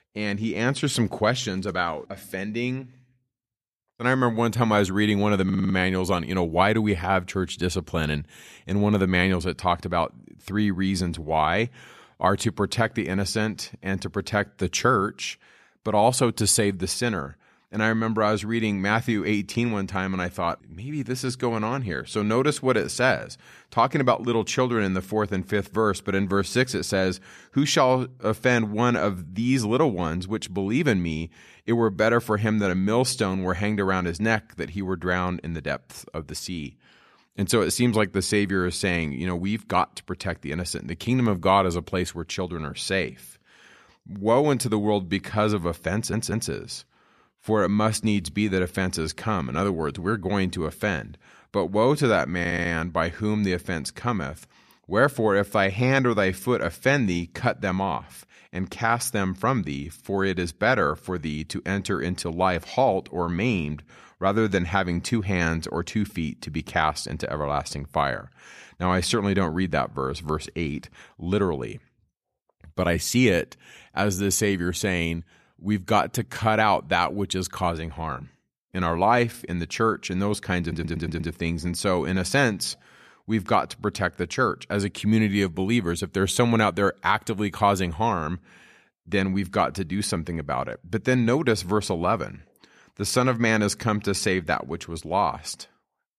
And he answers some questions about offending and i remember one time i was reading one of the manuals on you know why do we have church discipline and in one of the manuals it talked about three reasons why are to protect the innocent and to protect the church but also to save the sinner and I remember I was reading Matthew 18 one time, and I thought maybe this is going on here. So notice what it says, talking about little children in the fourth and fifth verse. But in verse six, it says, "Who shall offend one of these little ones which believe in me? It were better for him that a millstone were hanged around his neck, that he were drowned in the depth of the sea." And so it seems like the Savior is saying, you know, we've got to protect the innocent. The kingdom of God is a place where children are safe. Woe unto the world because of offenses. For it must needs be that offenses come. In other words, we're going to offend. But woe to that man by whom the offense cometh. Wherefore, if thy hand or thy foot offend thee, cut them off and cast them from thee. For it is better for thee to enter into life halt or maimed, rather than having two hands or two feet to be cast into everlasting fire. Now, I certainly don't read that verse, verse 8, literally. But I see it as the Savior saying, We've got to cut out that which is causing harm in our life, in the church, and those kinds of things. And so, in a sense, we've got to protect the church as a community of believers. If there's someone out there actively causing harm, then we've got to do something about it. But then notice verse 11 The Son of Man has come to save that which was lost.